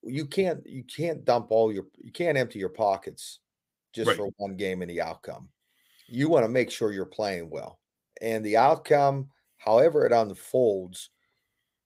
you can't, you can't dump all your, you can't empty your pockets just right. for one game and the outcome. You want to make sure you're playing well. And the outcome, however it unfolds,